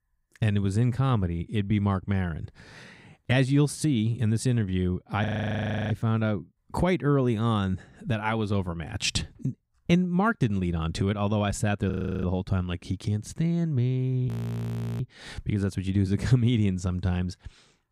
and it was in comedy it'd be mark marin as you'll see in this interview, I found out quite early on that I was overmatched. And Mark didn't lead on to it, although I sat there the whole time, like, he can't stand me, because that's what you do as a comedian sometimes,